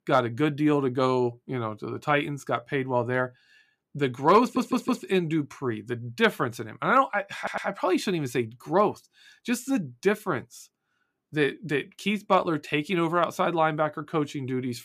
got a good deal to go you know to the titans got paid well there the growth in Dupree, the difference in him—I don't—I I probably shouldn't even say growth, just the difference that that Keith Butler taking over outside linebacker coaching duties